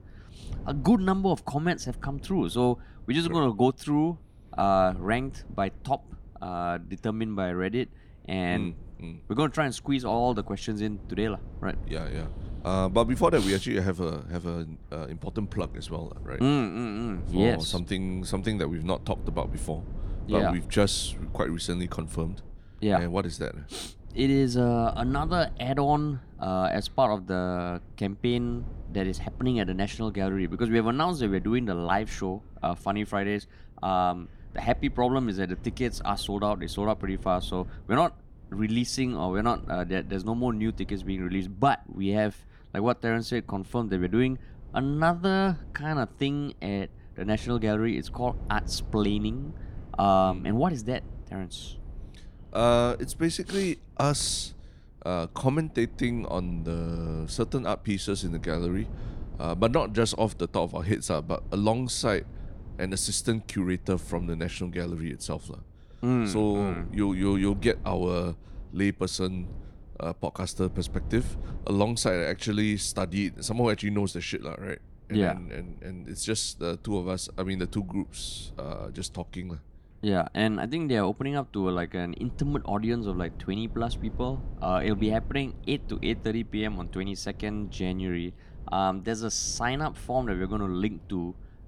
a good number of comments have come through. So we're just right. going to go through, uh, ranked by top, uh, determined by Reddit, and mm, mm. we're going to try and squeeze all the questions in today, la, right? Yeah, yeah. Uh, but before that, we actually have a have an uh, important plug as well, right? Mm, mm, mm. For yes. Something something that we've not talked about before but yeah. we've just quite recently confirmed. Yeah. And what is that? It is uh, another add-on uh, as part of the campaign that is happening at the National Gallery because we have announced that we're doing the live show uh Funny Fridays. Um, the happy problem is that the tickets are sold out. They sold out pretty fast so we're not releasing or we're not, uh, there, there's no more new tickets being released but we have like what Terence said, confirmed that we're doing another kind of thing at the National Gallery. It's called art explaining, um, mm. and what is that, Terence? Uh, it's basically us, uh, commentating on the certain art pieces in the gallery, uh, but not just off the top of our heads, up, but alongside an assistant curator from the National Gallery itself, mm. So you you you get our layperson. Uh, podcaster perspective alongside actually studied someone who actually knows the shit like, right and, yeah. and and and it's just the two of us I mean the two groups uh just talking like. yeah and I think they're opening up to uh, like an intimate audience of like twenty plus people. Uh it'll mm-hmm. be happening eight to eight thirty PM on twenty second January. Um there's a sign up form that we're gonna to link to.